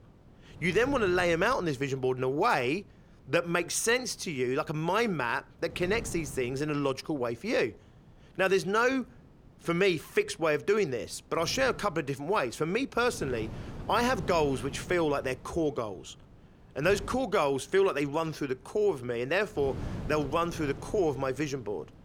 you then want to lay them out on this vision board in a way that makes sense to you, like a mind map that connects these things in a logical way for you. Now, there's no, for me, fixed way of doing this, but I'll share a couple of different ways. For me personally, I have goals which feel like they're core goals. And those core goals feel like they run through the core of me, and therefore they'll run through the core of my vision board.